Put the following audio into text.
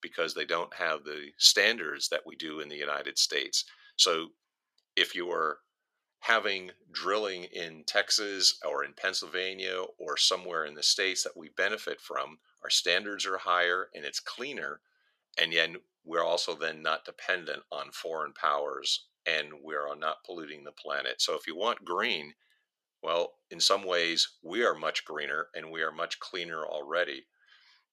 because they don't have the standards that we do in the united states. so if you are having drilling in texas or in pennsylvania or somewhere in the states that we benefit from, our standards are higher and it's cleaner. and then we're also then not dependent on foreign powers and we're not polluting the planet. so if you want green, well, in some ways we are much greener and we are much cleaner already.